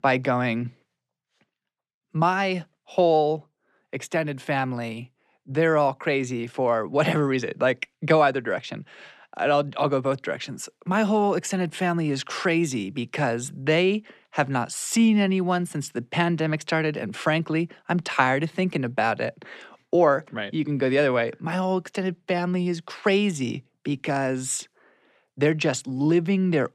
by going, my whole extended family—they're all crazy for whatever reason. Like, go either direction, and I'll, I'll go both directions. My whole extended family is crazy because they have not seen anyone since the pandemic started, and frankly, I'm tired of thinking about it. Or right. you can go the other way. My whole extended family is crazy because they're just living their